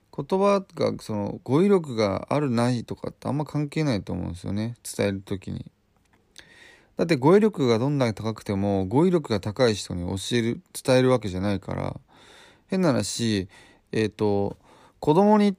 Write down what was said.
言葉がその語彙力があるないとかってあんま関係ないと思うんですよね伝える時に。だって語彙力がどんなに高くても語彙力が高い人に教える伝えるわけじゃないから変な話えっ、ー、と子供に言